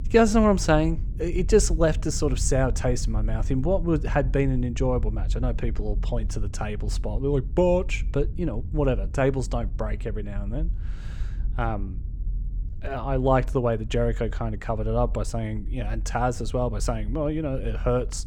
You guys know what I'm saying? It just left a sort of sour taste in my mouth in what would, had been an enjoyable match. I know people will point to the table spot they be like, butch, but, you know, whatever. Tables don't break every now and then. Um, i liked the way that jericho kind of covered it up by saying, you know, and taz as well by saying, well, you know, it hurts.